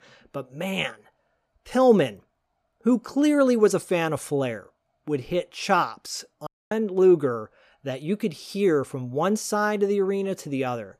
But man, Pillman, who clearly was a fan of Flair, would hit chops on Luger that you could hear from one side of the arena to the other